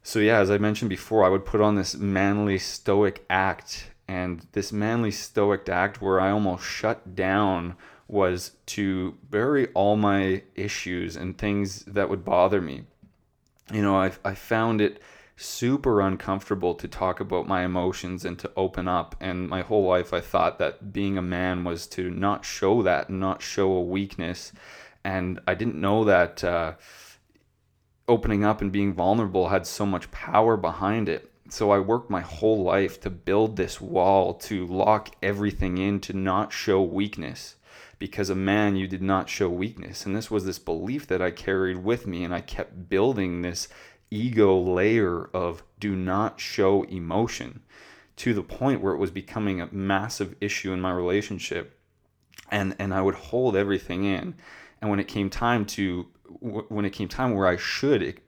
so, yeah, as I mentioned before, I would put on this manly, stoic act. And this manly, stoic act, where I almost shut down, was to bury all my issues and things that would bother me. You know, I've, I found it. Super uncomfortable to talk about my emotions and to open up. And my whole life, I thought that being a man was to not show that, not show a weakness. And I didn't know that uh, opening up and being vulnerable had so much power behind it. So I worked my whole life to build this wall, to lock everything in, to not show weakness. Because a man, you did not show weakness. And this was this belief that I carried with me. And I kept building this ego layer of do not show emotion to the point where it was becoming a massive issue in my relationship and and I would hold everything in and when it came time to when it came time where I should